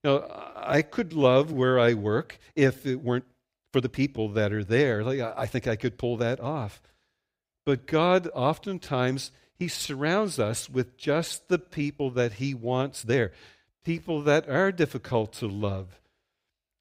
know, I could love where I work if it weren't for the people that are there. Like, I think I could pull that off. But God, oftentimes, he surrounds us with just the people that he wants there, people that are difficult to love.